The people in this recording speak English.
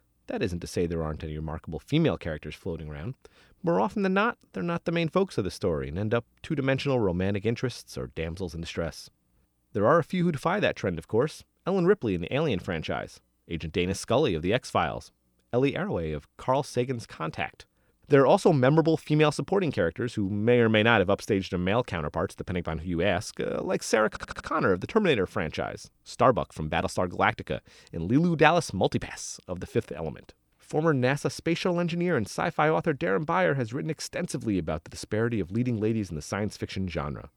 That isn't to say there aren't any remarkable female characters floating around. More often than not, they're not the main folks of the story and end up two-dimensional romantic interests or damsels in distress. There are a few who defy that trend, of course: Ellen Ripley in the Alien franchise, Agent Dana Scully of the X-Files, Ellie Arroway of Carl Sagan's Contact. There are also memorable female supporting characters who may or may not have upstaged their male counterparts, depending upon who you ask, uh, like Sarah Connor of the Terminator franchise, Starbuck from Battlestar Galactica, and Lilu Dallas Multipass of the Fifth Element. Former NASA spatial engineer and sci-fi author Darren Byer has written extensively about the disparity of leading ladies in the science fiction genre.